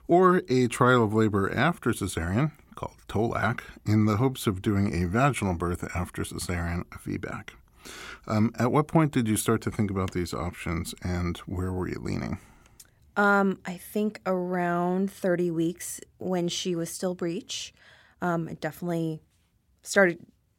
or a trial of labor after cesarean. Called Tolac, in the hopes of doing a vaginal birth after cesarean a VBAC. Um, at what point did you start to think about these options, and where were you leaning? Um, I think around thirty weeks, when she was still breech, um, I definitely started